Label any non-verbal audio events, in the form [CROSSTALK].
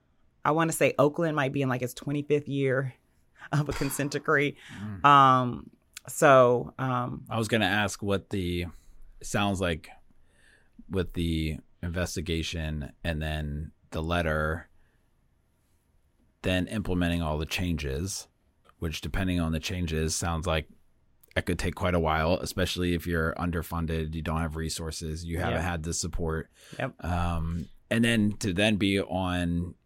i want to say oakland might be in like its 25th year of a consent [SIGHS] decree um so um i was gonna ask what the sounds like with the investigation and then the letter then implementing all the changes which depending on the changes sounds like that could take quite a while especially if you're underfunded you don't have resources you haven't yep. had the support yep. um, and then to then be on